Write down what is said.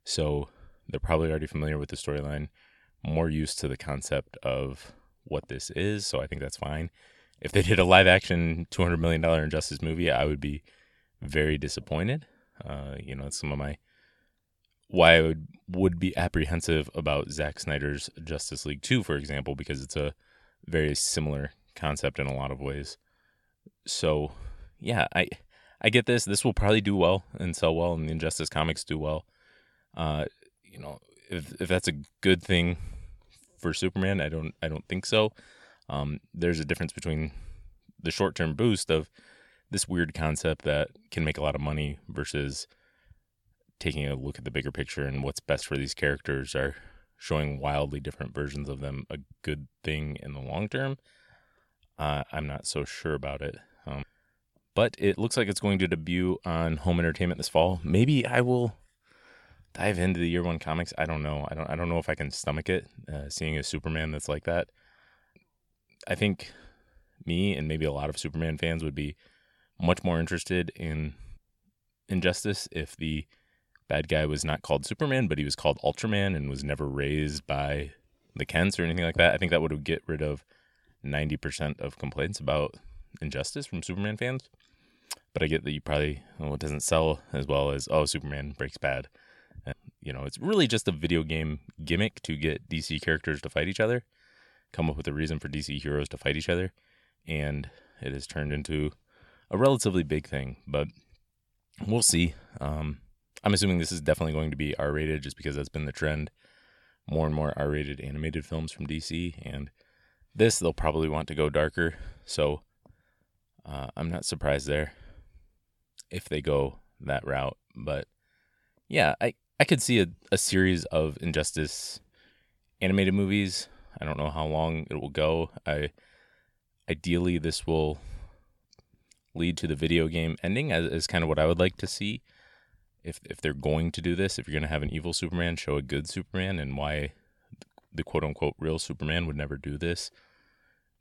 so they're probably already familiar with the storyline, more used to the concept of what this is. So I think that's fine. If they did a live action two hundred million dollar Injustice movie, I would be very disappointed. Uh, you know, it's some of my why I would would be apprehensive about Zack Snyder's Justice League two, for example, because it's a very similar concept in a lot of ways. So yeah, I. I get this, this will probably do well and sell well and the Injustice comics do well. Uh you know, if if that's a good thing for Superman, I don't I don't think so. Um, there's a difference between the short term boost of this weird concept that can make a lot of money versus taking a look at the bigger picture and what's best for these characters are showing wildly different versions of them a good thing in the long term. Uh I'm not so sure about it. Um but it looks like it's going to debut on Home Entertainment this fall. Maybe I will dive into the year one comics. I don't know. I don't, I don't know if I can stomach it uh, seeing a Superman that's like that. I think me and maybe a lot of Superman fans would be much more interested in Injustice if the bad guy was not called Superman, but he was called Ultraman and was never raised by the Kents or anything like that. I think that would get rid of 90% of complaints about Injustice from Superman fans. But I get that you probably well, it doesn't sell as well as oh Superman breaks bad, and, you know it's really just a video game gimmick to get DC characters to fight each other, come up with a reason for DC heroes to fight each other, and it has turned into a relatively big thing. But we'll see. Um, I'm assuming this is definitely going to be R-rated just because that's been the trend, more and more R-rated animated films from DC, and this they'll probably want to go darker. So uh, I'm not surprised there if they go that route but yeah i i could see a, a series of injustice animated movies i don't know how long it will go i ideally this will lead to the video game ending as is kind of what i would like to see if if they're going to do this if you're going to have an evil superman show a good superman and why the, the quote unquote real superman would never do this